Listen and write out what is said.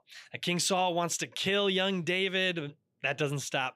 And king Saul wants to kill young David. That doesn't stop